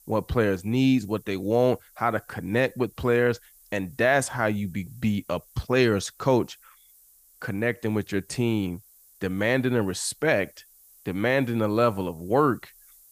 what players need, what they want, how to connect with players. And that's how you be a player's coach connecting with your team, demanding a respect. Demanding a level of work,